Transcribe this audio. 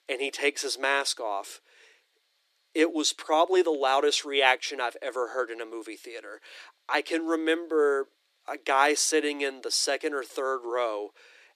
and he takes his mask off it was probably the loudest reaction I've ever heard in a movie theater. I can remember a guy sitting in the second or third row